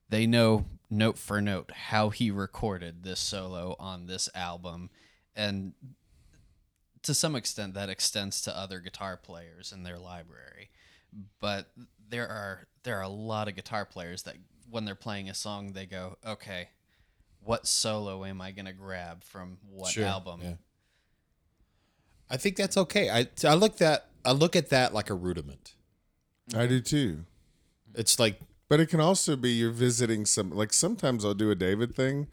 they know note for note how he recorded this solo on this album and to some extent that extends to other guitar players in their library but there are there are a lot of guitar players that when they're playing a song they go okay what solo am I going to grab from what sure. album yeah. I think that's okay I, I look that I look at that like a rudiment mm-hmm. I do too mm-hmm. it's like but it can also be you're visiting some like sometimes I'll do a david thing